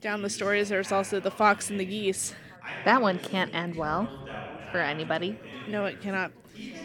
down the stories, there's also the fox and the geese. That one can't end well for anybody. No, it cannot.